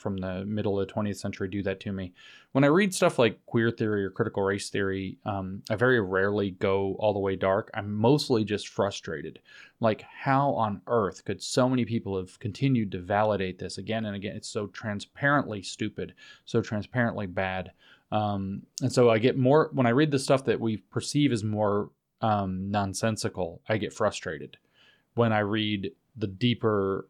the middle of the 20th century do that to me. When I read stuff like queer theory or critical race theory, um, I very rarely go all the way dark. I'm mostly just frustrated. Like, how on earth could so many people have continued to validate this again and again? It's so transparently stupid, so transparently bad. Um, and so I get more, when I read the stuff that we perceive as more um, nonsensical, I get frustrated. When I read, the deeper